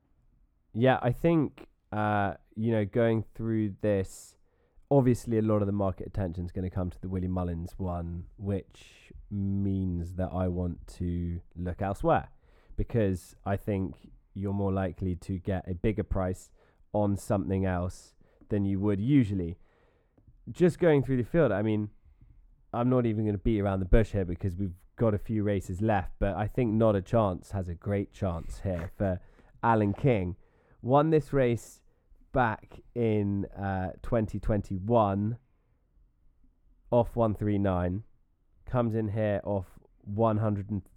Yeah, I think, uh, you know, going through this. Obviously, a lot of the market attention is going to come to the Willie Mullins one, which means that I want to look elsewhere because I think you're more likely to get a bigger price on something else than you would usually. Just going through the field, I mean, I'm not even going to beat around the bush here because we've got a few races left, but I think Not a Chance has a great chance here for Alan King. Won this race. Back in uh, 2021, off 139, comes in here off